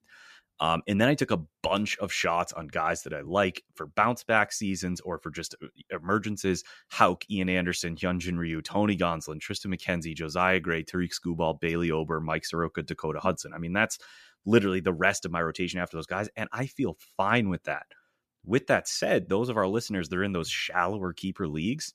Um, and then I took a bunch of shots on guys that I like for bounce back seasons or for just emergencies. Hauk, Ian Anderson, Hyunjin Ryu, Tony Gonsolin, Tristan McKenzie, Josiah Gray, Tariq Skubal, Bailey Ober, Mike Soroka, Dakota Hudson. I mean, that's literally the rest of my rotation after those guys. And I feel fine with that. With that said, those of our listeners, that are in those shallower keeper leagues.